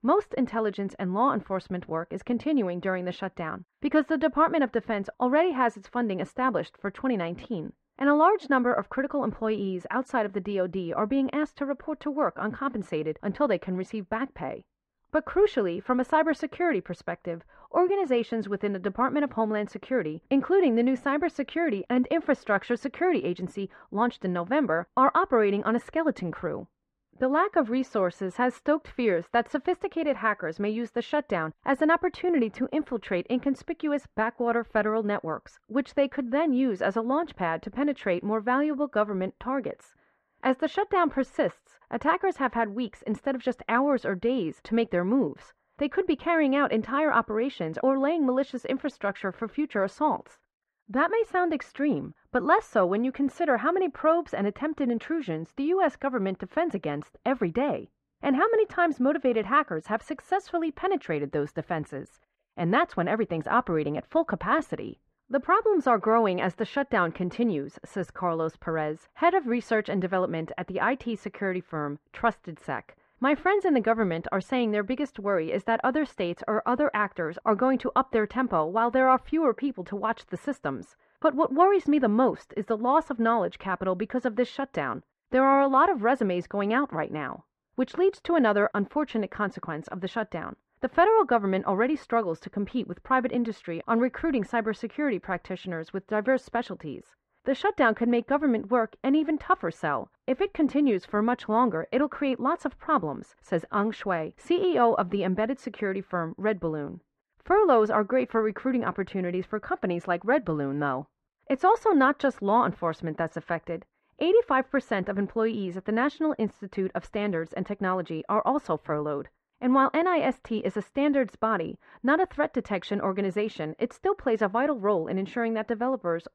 Most intelligence and law enforcement work is continuing during the shutdown because the Department of Defense already has its funding established for 2019, and a large number of critical employees outside of the DoD are being asked to report to work uncompensated until they can receive back pay. But crucially, from a cybersecurity perspective, organizations within the Department of Homeland Security, including the new Cybersecurity and Infrastructure Security Agency launched in November, are operating on a skeleton crew. The lack of resources has stoked fears that sophisticated hackers may use the shutdown as an opportunity to infiltrate inconspicuous backwater federal networks, which they could then use as a launch pad to penetrate more valuable government targets. As the shutdown persists, attackers have had weeks instead of just hours or days to make their moves. They could be carrying out entire operations or laying malicious infrastructure for future assaults. That may sound extreme, but less so when you consider how many probes and attempted intrusions the US government defends against every day, and how many times motivated hackers have successfully penetrated those defenses. And that's when everything's operating at full capacity. The problems are growing as the shutdown continues, says Carlos Perez, head of research and development at the IT security firm TrustedSec. My friends in the government are saying their biggest worry is that other states or other actors are going to up their tempo while there are fewer people to watch the systems. But what worries me the most is the loss of knowledge capital because of this shutdown. There are a lot of resumes going out right now, which leads to another unfortunate consequence of the shutdown the federal government already struggles to compete with private industry on recruiting cybersecurity practitioners with diverse specialties the shutdown could make government work an even tougher sell if it continues for much longer it'll create lots of problems says ang shui ceo of the embedded security firm red balloon furloughs are great for recruiting opportunities for companies like red balloon though it's also not just law enforcement that's affected 85% of employees at the national institute of standards and technology are also furloughed and while nist is a standards body not a threat detection organization it still plays a vital role in ensuring that developers